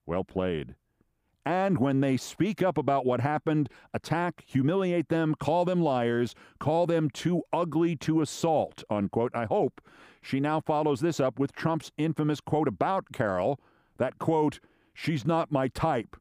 well played. and when they speak up about what happened attack humiliate them call them liars call them too ugly to assault unquote i hope she now follows this up with trump's infamous quote about carol that quote she's not my type